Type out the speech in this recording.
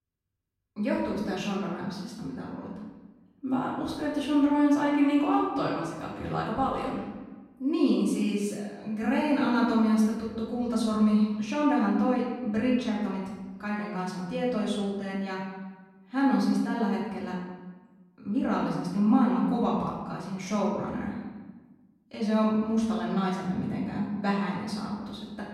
Johtuuko tämä Shonda Rhimesista, mitä luulet? Mä uskon, että Shonda Rhimes ainakin niin kuin auttoi asiaa kyllä aika paljon. Niin, siis Grain anatomiasta tuttu kultasormi. Shondahan toi Bridgertonit kaiken kansan tietoisuuteen ja hän on siis tällä hetkellä virallisesti maailman kovapalkkaisin showrunner. Ei se ole mustalle naiselle mitenkään vähäinen saavutus. Että